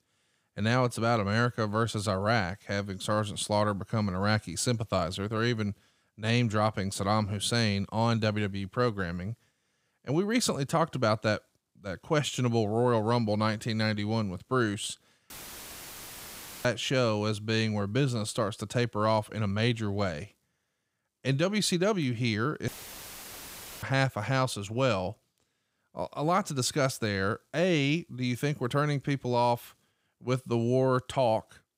and now it's about America versus Iraq, having Sergeant Slaughter become an Iraqi sympathizer. They're even name dropping Saddam Hussein on WWE programming. And we recently talked about that that questionable Royal Rumble 1991 with Bruce. that show as being where business starts to taper off in a major way. And WCW here is of half a house as well. A lot to discuss there. A, do you think we're turning people off with the war talk